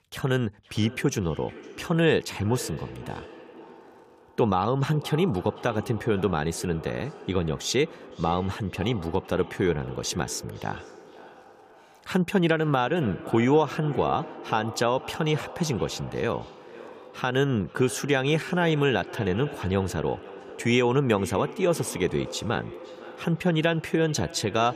켠은 비표준어로 편을 잘못 쓴 겁니다. 또 마음 한 편이 무겁다 같은 표현도 많이 쓰는데 이건 역시 마음 한 편이 무겁다로 표현하는 것이 맞습니다. 한 편이라는 말은 고유어 한과 한자어 편이 합해진 것인데요, 한은 그 수량이 하나임을 나타내는 관형사로 뒤에 오는 명사와 띄어서 쓰게 되 있지만 한 편이란 표현 자체가